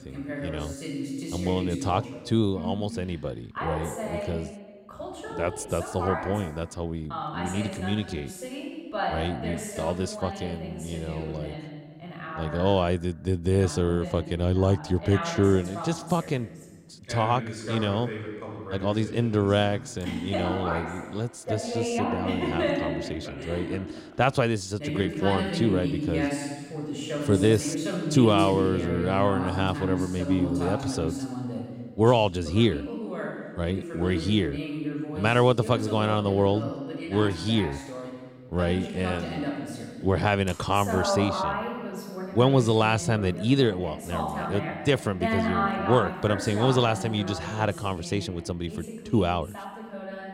you know. I'm willing to talk to almost anybody, right? Because that's that's the whole point. That's how we we need to communicate, right? We all this fucking, you know, like like oh, I did did this or fucking I liked your picture and it just fucking talk, you know. Like all these indirects, and you know, like let's let's just sit down and have conversations, right? And that's why this is such a great forum, too, right? Because for this two hours or hour and a half, whatever it may be of the episodes, we're all just here, right? We're here. No matter what the fuck is going on in the world, we're here, right? And we're having a conversation. When was the last time that either well, never mind. It different because you're at work, but I'm saying when was the last time you just had a conversation with somebody for two hours?